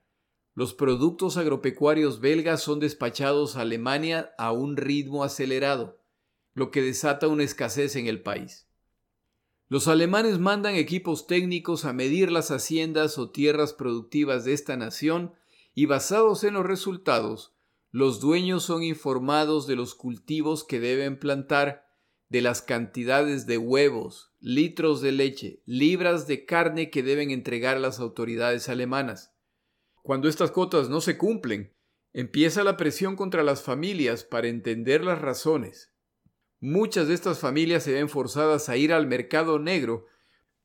los productos agropecuarios belgas son despachados a Alemania a un ritmo acelerado lo que desata una escasez en el país. Los alemanes mandan equipos técnicos a medir las haciendas o tierras productivas de esta nación y, basados en los resultados, los dueños son informados de los cultivos que deben plantar, de las cantidades de huevos, litros de leche, libras de carne que deben entregar las autoridades alemanas. Cuando estas cuotas no se cumplen, empieza la presión contra las familias para entender las razones, Muchas de estas familias se ven forzadas a ir al mercado negro